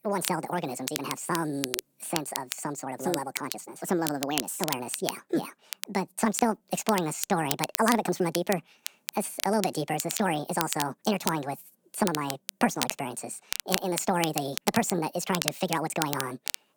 mm. one celled organisms even have some sense of some sort of some, low level consciousness. Well, some level of awareness. Awareness, yeah, mm. yeah. But so I'm still exploring this story, but a lot of it comes from a deeper, a, a little bit deeper. So the story is also intertwined with. Some of my personal experiences in, in the story: the the person that is trying to figure out what's going on